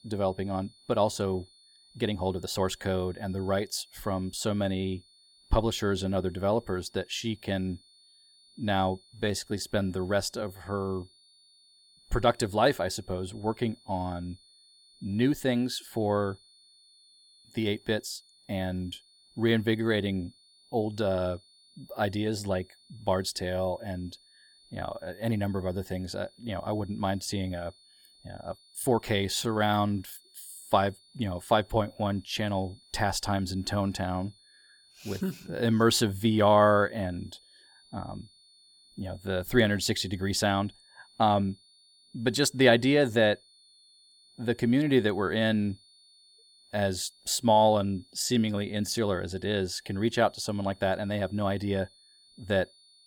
developing on, but also getting hold of the source code and the rights from so many publishers and other developers that she can now basically spend the rest of her productive life, I suppose, working on new things for the 8 bits and reinvigorating old. Uh, Ideas like Bard's Tale and you know any number of other things. Uh, you know I wouldn't mind seeing a, you know, a four K surround five you know five point one channel task times in Tone Town with immersive VR and um, you know the three hundred sixty degree sound. Um, But just the idea that the community that we're in, as small and seemingly insular as it is, can reach out to someone like that and they have no idea. That,